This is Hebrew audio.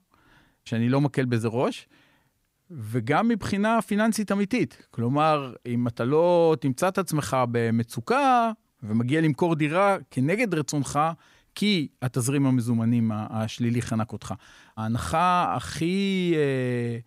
שאני לא מקל בזה ראש, וגם מבחינה פיננסית אמיתית. כלומר, אם אתה לא תמצא את עצמך במצוקה ומגיע למכור דירה כנגד רצונך, כי התזרים המזומנים השלילי חנק אותך. ההנחה הכי אה,